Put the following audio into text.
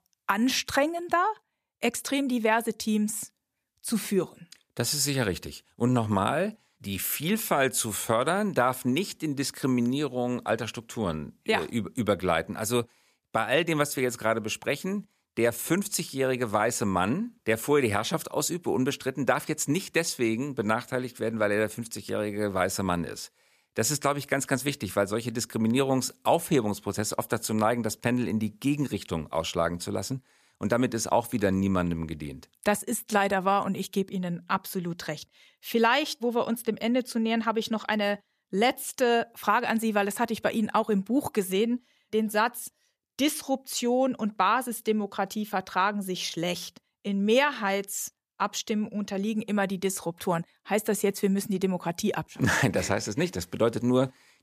anstrengender, extrem diverse Teams zu führen. Das ist sicher richtig. Und nochmal, die Vielfalt zu fördern darf nicht in Diskriminierung alter Strukturen ja. übergleiten. Also bei all dem, was wir jetzt gerade besprechen, der 50-jährige weiße Mann, der vorher die Herrschaft ausübt, unbestritten, darf jetzt nicht deswegen benachteiligt werden, weil er der 50-jährige weiße Mann ist. Das ist, glaube ich, ganz, ganz wichtig, weil solche Diskriminierungsaufhebungsprozesse oft dazu neigen, das Pendel in die Gegenrichtung ausschlagen zu lassen. Und damit ist auch wieder niemandem gedient. Das ist leider wahr und ich gebe Ihnen absolut recht. Vielleicht, wo wir uns dem Ende zu nähern, habe ich noch eine letzte Frage an Sie, weil das hatte ich bei Ihnen auch im Buch gesehen. Den Satz: Disruption und Basisdemokratie vertragen sich schlecht. In Mehrheitsabstimmen unterliegen immer die Disruptoren. Heißt das jetzt, wir müssen die Demokratie abschaffen? Nein, das heißt es nicht. Das bedeutet nur,